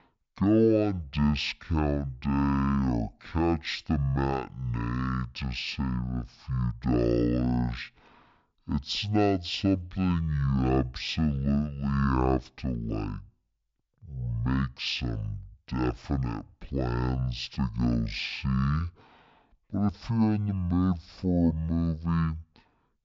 Go on discount day or catch the matinee to save a few dollars. It's not something you absolutely have to like make some definite plans to go see. But if you're in the mood for a movie,